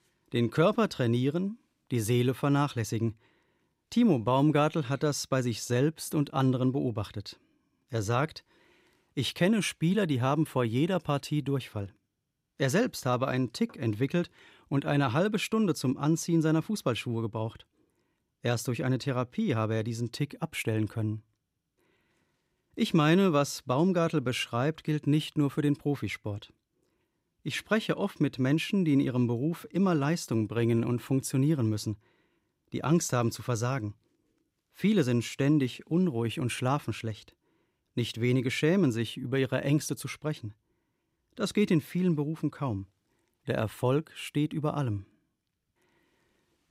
Den Körper trainieren, die Seele vernachlässigen. Timo Baumgartel hat das bei sich selbst und anderen beobachtet. Er sagt Ich kenne Spieler, die haben vor jeder Partie Durchfall. Er selbst habe einen Tick entwickelt und eine halbe Stunde zum Anziehen seiner Fußballschuhe gebraucht. Erst durch eine Therapie habe er diesen Tick abstellen können. Ich meine, was Baumgartel beschreibt, gilt nicht nur für den Profisport. Ich spreche oft mit Menschen, die in ihrem Beruf immer Leistung bringen und funktionieren müssen, die Angst haben zu versagen. Viele sind ständig unruhig und schlafen schlecht. Nicht wenige schämen sich, über ihre Ängste zu sprechen. Das geht in vielen Berufen kaum. Der Erfolg steht über allem.